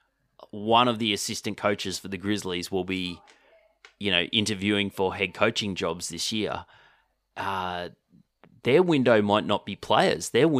one of the assistant coaches for the Grizzlies will be you know interviewing for head coaching jobs this year uh their window might not be players. Their